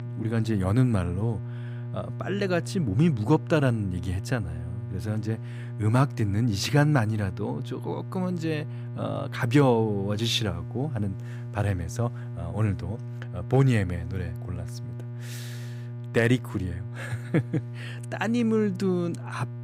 우리가 이제 여는 말로, 빨래같이 몸이 무겁다라는 얘기했잖아요. 그래서 이제 음악 듣는 이 시간만이라도 조금 이제 가벼워지시라고 하는 바람에서 오늘도 보니엠의 노래 골랐습니다. 데리쿨이에요. 따님을 둔